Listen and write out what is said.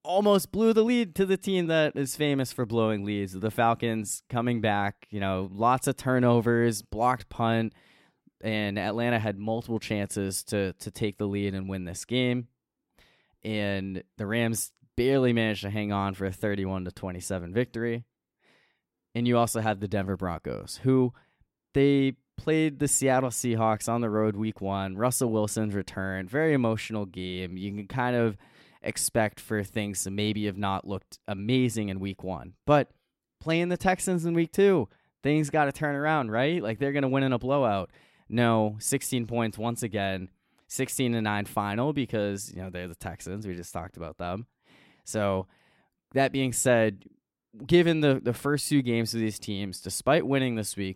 almost blew the lead to the team that is famous for blowing leads the falcons coming back you know lots of turnovers blocked punt and Atlanta had multiple chances to to take the lead and win this game. And the Rams barely managed to hang on for a 31 to 27 victory. And you also had the Denver Broncos, who they played the Seattle Seahawks on the road week one. Russell Wilson's return. Very emotional game. You can kind of expect for things to maybe have not looked amazing in week one. But playing the Texans in week two, things gotta turn around, right? Like they're gonna win in a blowout. No, 16 points once again. 16 to 9 final because, you know, they're the Texans. We just talked about them. So, that being said, given the, the first two games of these teams, despite winning this